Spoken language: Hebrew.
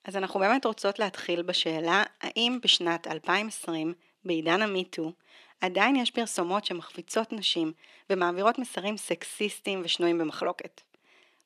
אז אנחנו באמת רוצות להתחיל בשאלה האם בשנת 2020, בעידן המיטו עדיין יש פרסומות שמחפיצות נשים ומעבירות מסרים סקסיסטיים ושנויים במחלוקת.